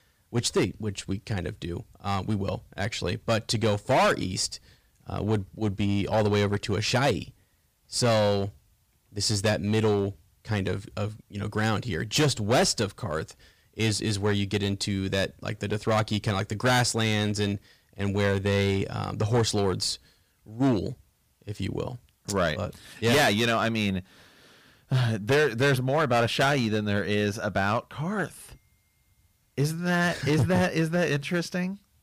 which they, which we kind of do. Uh, we will actually, but to go far east uh, would would be all the way over to Ashai. So this is that middle kind of of you know ground here, just west of Karth. Is is where you get into that, like the Dothraki, kind of like the grasslands, and and where they, um, the Horse Lords, rule, if you will. Right. But, yeah. yeah. You know. I mean, there there's more about a than there is about Karth. Isn't that Is that? is that interesting?